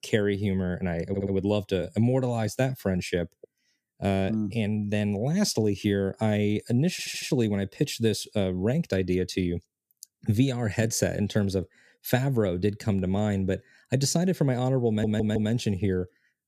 Carrie humor. And I, I would love to immortalize that friendship. Uh mm. and then lastly here, I initially when I pitched this uh ranked idea to you, VR headset in terms of Favreau did come to mind, but I decided for my honorable mention here